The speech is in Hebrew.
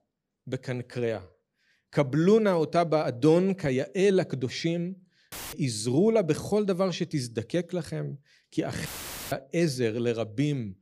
בקנקריאה. קבלו נא אותה באדון כיאה לקדושים ועזרו לה בכל דבר שתזדקק לכם כי אכן הייתה עזר לרבים